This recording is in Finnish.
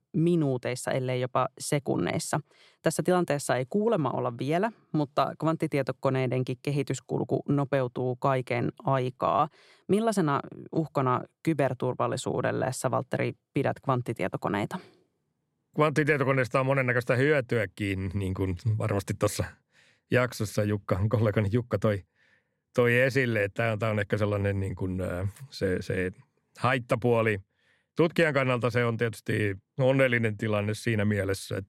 minuuteissa, ellei jopa sekunneissa. Tässä tilanteessa ei kuulema olla vielä, mutta kvanttitietokoneidenkin kehityskulku nopeutuu kaiken aikaa. Millaisena uhkana kyberturvallisuudelle sä, Valtteri, pidät kvanttitietokoneita? Kvanttitietokoneista on monennäköistä hyötyäkin, niin kuin varmasti tuossa jaksossa Jukka, kollegani Jukka toi, toi esille, että tämä on ehkä sellainen niin kuin se, se haittapuoli. Tutkijan kannalta se on tietysti onnellinen tilanne siinä mielessä,